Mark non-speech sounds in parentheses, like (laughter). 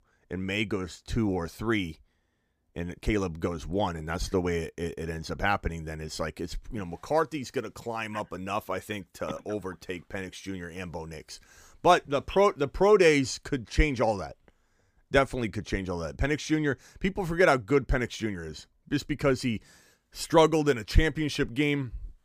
and May goes 2 or 3 and Caleb goes one, and that's the way it, it ends up happening. Then it's like it's you know McCarthy's going to climb up enough, I think, to (laughs) overtake Penix Jr. and Bo Nicks. But the pro the pro days could change all that. Definitely could change all that. Penix Jr. people forget how good Penix Jr. is just because he struggled in a championship game